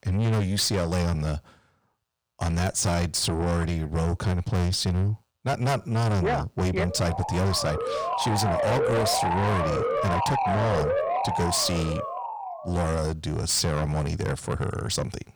and, you know, UCLA on the, on that side, sorority row kind of place, you know? Not, not, not, on yeah, the Wayburn yeah. side, but the other side. She was in an all-girl sorority, and I took mom to go see Laura do a ceremony there for her or something,